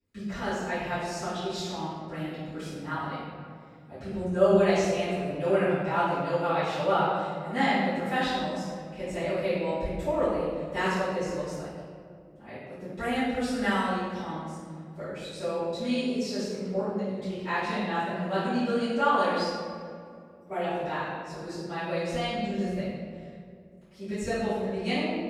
because I have such a strong brand personality. Right? People know what I stand for, they know what I'm about, they know how I show up. And then the professionals can say, okay, well, pictorially, that's what this looks like. right? But the brand personality comes first. So to me, it's just important that you take action and not spend $11 billion right off the bat so this is my way of saying do the thing keep it simple from the beginning